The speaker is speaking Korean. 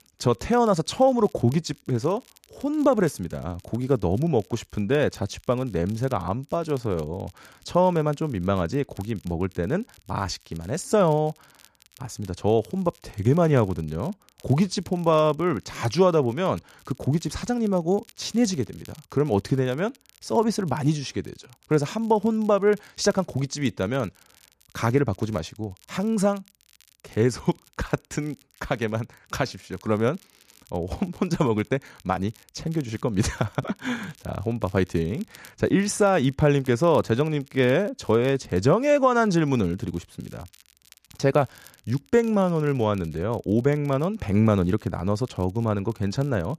저 태어나서 처음으로 고깃집에서 혼밥을 했습니다. 고기가 너무 먹고 싶은데 자취방은 냄새가 안 빠져서요. 처음에만 좀 민망하지. 고기 먹을 때는 맛있기만 했어요. 맞습니다. 저 혼밥 되게 많이 하거든요. 고깃집 혼밥을 자주 하다 보면 그 고깃집 사장님하고 친해지게 됩니다. 그럼 어떻게 되냐면 서비스를 많이 주시게 되죠. 그래서 한번 혼밥을 시작한 고깃집이 있다면 가게를 바꾸지 마시고, 항상 계속 같은 가게만 가십시오. 그러면, 어, 혼자 먹을 때 많이 챙겨주실 겁니다. 자, 홈밥 파이팅 자, 1428님께서 재정님께 저의 재정에 관한 질문을 드리고 싶습니다. 제가 600만원을 모았는데요. 500만원, 100만원 이렇게 나눠서 저금하는 거 괜찮나요?